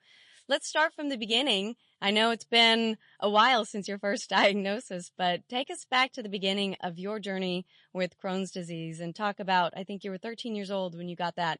Let's start from the beginning. I know it's been a while since your first diagnosis, but take us back to the beginning of your journey with Crohn's disease and talk about. I think you were 13 years old when you got that